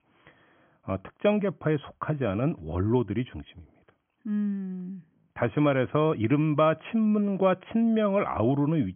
특정 계파에 속하지 않은 원로들이 중심입니다. 음. 다시 말해서 이른바 친문과 친명을 아우르는